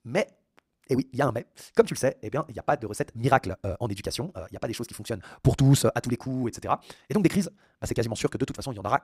mais, et eh oui, il y a un mais. Comme tu le sais, eh bien, il n'y a pas de recette miracle euh, en éducation. Il euh, n'y a pas des choses qui fonctionnent pour tous, à tous les coups, etc. Et donc des crises c'est quasiment sûr que de toute façon, il y en aura